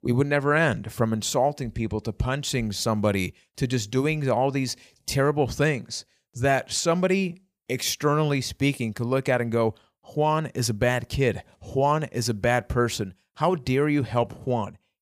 we would never end from insulting people to punching somebody to just doing all these terrible things that somebody externally speaking could look at and go, Juan is a bad kid. Juan is a bad person. How dare you help Juan?